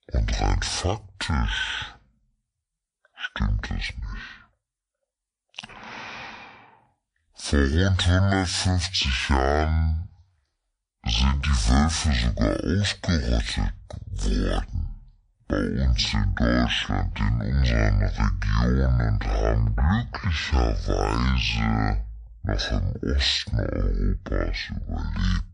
Und rein faktisch stimmt das nicht. Vor rund 150 Jahren sind die Wölfe sogar ausgerottet worden. Bei uns in Deutschland, in unseren Regionen und haben glücklicherweise noch im Osten Europas